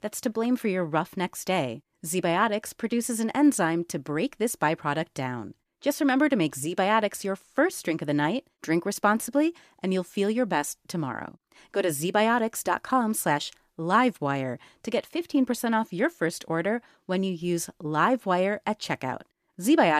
that's to blame for your rough next day. Zebiotics produces an enzyme to break this byproduct down. Just remember to make z your first drink of the night, drink responsibly, and you'll feel your best tomorrow. Go to Zbiotics.com/slash. LiveWire to get 15% off your first order when you use LiveWire at checkout.